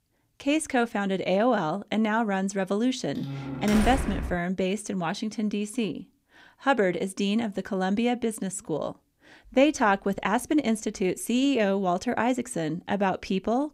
Case co founded AOL and now runs Revolution, an investment firm based in Washington, D.C. Hubbard is Dean of the Columbia Business School. They talk with Aspen Institute CEO Walter Isaacson about people,